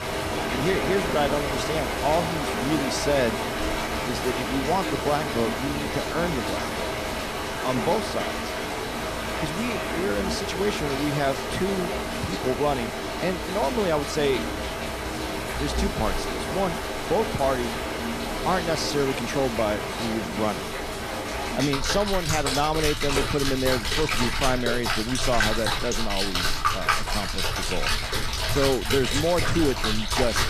And here, here's what I don't understand all he's really said is that if you want the black vote, you need to earn the black vote on both sides. Because right. we, we're in a situation where we have two people running. And normally I would say there's two parts to this. One, both parties aren't necessarily controlled by who is running. I mean, someone had to nominate them, they put them in there. They're supposed to be primaries, but we saw how that doesn't always uh, accomplish the goal. So there's more to it than just